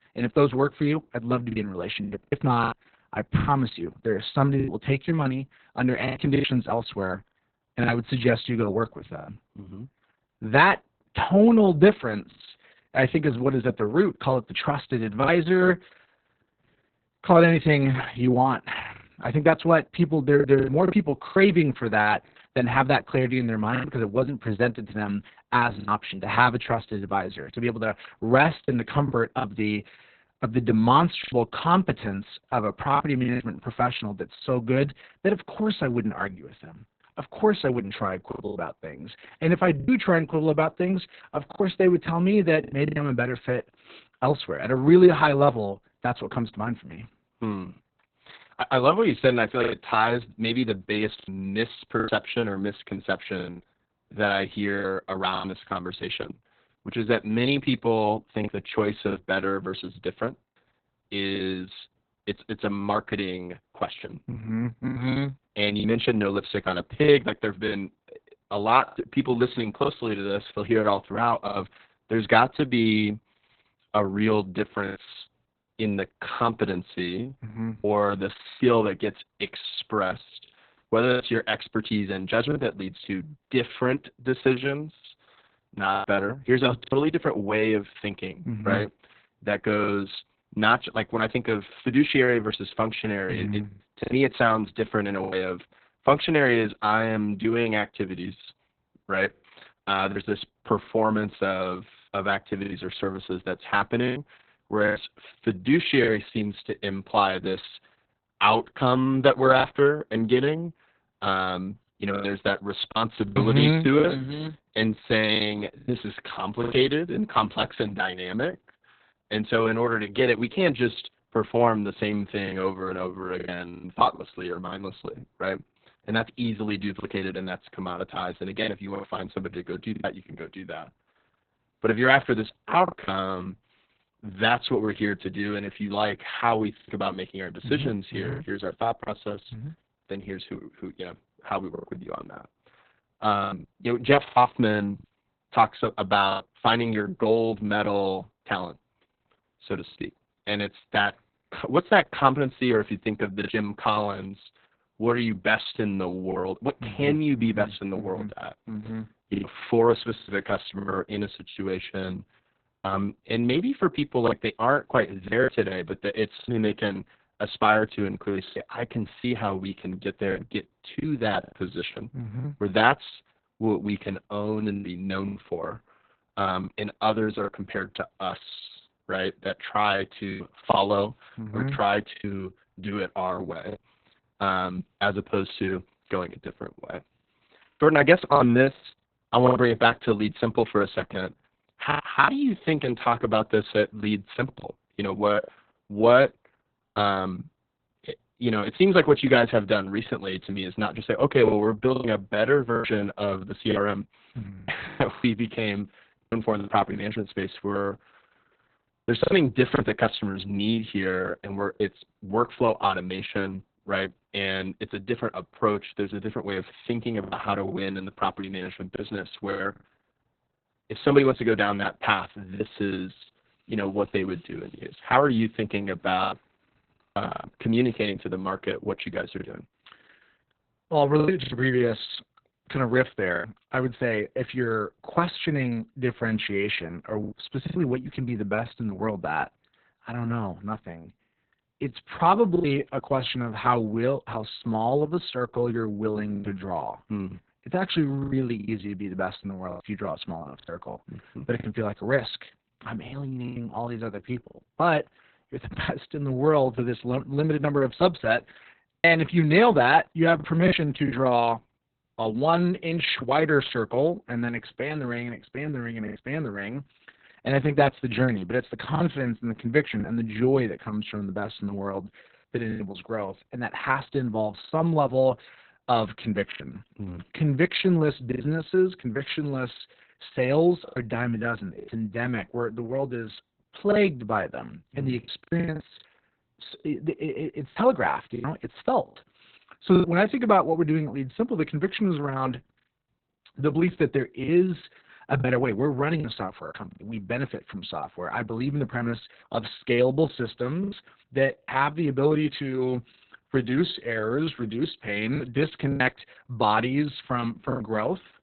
And if those work for you, I'd love to be in relationship. If not, I promise you, there is somebody that will take your money under any conditions elsewhere, and I would suggest you go work with them. Mm-hmm. That tonal difference, I think, is what is at the root. Call it the trusted advisor, call it anything you want. I think that's what people there, there's more people craving for that than have that clarity in their mind because it wasn't presented to them as an option to have a trusted advisor, to be able to rest in the comfort of the of the demonstrable competence of a property management professional that's so good that of course, I wouldn't argue with them. Of course, I wouldn't try and quibble about things. And if I do try and quibble about things, of course they would tell me that maybe I'm a better fit elsewhere At a really high level, that's what comes to mind for me. Hm. I love what you said, and I feel like it ties maybe the biggest misperception or misconception that I hear around this conversation, which is that many people think the choice of better versus different is it's, – it's a marketing question. Mm-hmm. Mm-hmm. And you mentioned no lipstick on a pig. Like there have been a lot – people listening closely to this, they'll hear it all throughout of there's got to be a real difference – in the competency mm-hmm. or the skill that gets expressed, whether that's your expertise and judgment that leads to different decisions, not better. Here's a totally different way of thinking, mm-hmm. right? That goes not like when I think of fiduciary versus functionary, mm-hmm. it, to me, it sounds different in a way of functionary is I am doing activities, right? Uh, there's this performance of, of activities or services that's happening. Whereas fiduciary seems to imply this outcome that we're after and getting, um, you know, and there's that responsibility mm-hmm, to it mm-hmm. and saying, this is complicated and complex and dynamic. And so in order to get it, we can't just perform the same thing over and over again, thoughtlessly or mindlessly, right? And that's easily duplicated and that's commoditized. And again, if you want to find somebody to go do that, you can go do that. But if you're after this outcome, that's what we're here to do and if you like how we think about making our decisions mm-hmm. here mm-hmm. here's our thought process mm-hmm. then here's who, who you know how we work with you on that um, you know jeff hoffman talks about finding your gold medal talent so to speak and it's that what's that competency or if you think of the jim collins what are you best in the world what mm-hmm. can you be mm-hmm. best in the mm-hmm. world at mm-hmm. you know for a specific customer or in a situation um, and maybe for people like they aren't quite there today, but th- it's something they can aspire to and clearly say, I can see how we can get there and get to that position mm-hmm. where that's what we can own and be known for. Um, and others are compared to us, right? That try to follow mm-hmm. or try to do it our way um, as opposed to going a different way. Jordan, I guess on this, I want to bring it back to Lead Simple for a second. How, how do you think and talk about this at lead simple you know what what um, it, you know it seems like what you guys have done recently to me is not just say okay well we're building a better version of the crm mm-hmm. right that we became known for in the property management space where there's something different that customers need here and we're it's workflow automation right and it's a different approach there's a different way of thinking about how to win in the property management business where if somebody wants to go down that path, this is, you know, what they would do and use. How are you thinking about um, communicating to the market what you guys are doing? Well, related to your previous kind of riff there, I would say if you're questioning differentiation or specifically what you can be the best in the world at, I don't know, nothing. It's probably a question of how will how small of a circle you're willing to draw. Mm it's actually really easy to be the best in the world if you draw a small enough circle mm-hmm. but it can feel like a risk i'm alienating all these other people but you're the best in the world for this limited number of subset and if you nail that you have permission to draw a one inch wider circle and then expand the ring and expand the ring and expand the ring and i think that's the journey but it's the confidence and the conviction and the joy that comes from the best in the world that enables growth and that has to involve some level of conviction, mm. convictionless businesses, convictionless sales are dime a dozen. It's endemic; where the world is plagued by them, mm. and the experience, it's telegraphed. You know, it's felt. So that when I think about what we're doing at Lead Simple, the conviction was around the belief that there is a better way. We're running a software company. We benefit from software. I believe in the premise of scalable systems that have the ability to reduce errors, reduce pain, disconnect bodies from from growth.